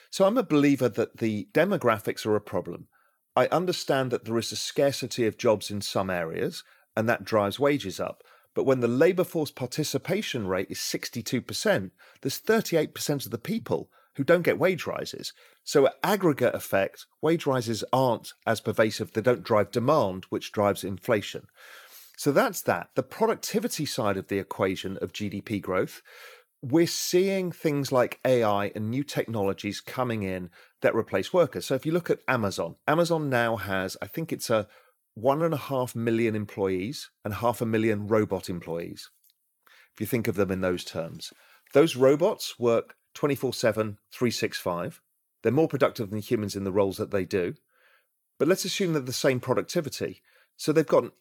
So I'm a believer that the demographics are a problem. I understand that there is a scarcity of jobs in some areas and that drives wages up. But when the labor force participation rate is 62%, there's 38% of the people. Who don't get wage rises. So at aggregate effect, wage rises aren't as pervasive. They don't drive demand, which drives inflation. So that's that. The productivity side of the equation of GDP growth, we're seeing things like AI and new technologies coming in that replace workers. So if you look at Amazon, Amazon now has, I think it's a one and a half million employees and half a million robot employees. If you think of them in those terms, those robots work. Twenty-four-seven, 365. They're more productive than humans in the roles that they do. But let's assume they're the same productivity. So they've got an